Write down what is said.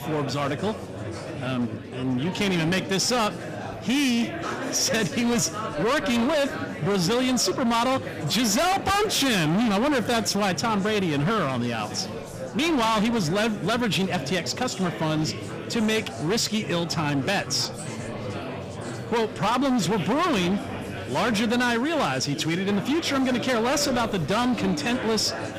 Forbes article. Um, and you can't even make this up. He said he was working with brazilian supermodel giselle Bündchen. i wonder if that's why tom brady and her are on the outs meanwhile he was lev- leveraging ftx customer funds to make risky ill-time bets quote problems were brewing larger than i realized he tweeted in the future i'm gonna care less about the dumb contentless